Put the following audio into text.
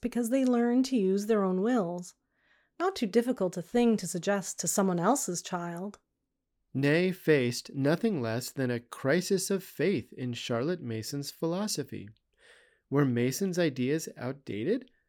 because they learned to use their own wills not too difficult a thing to suggest to someone else's child nay faced nothing less than a crisis of faith in charlotte mason's philosophy were mason's ideas outdated